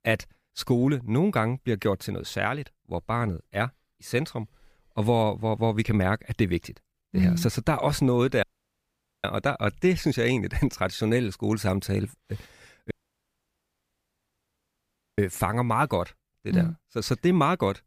at skole nogle gange bliver gjort til noget særligt, hvor barnet er i centrum, og hvor, hvor, hvor vi kan mærke, at det er vigtigt. Det her. Mm. Så, så der er også noget der, og, der, og det synes jeg egentlig, den traditionelle skolesamtale øh, fanger meget godt. det der, mm. så, så det er meget godt,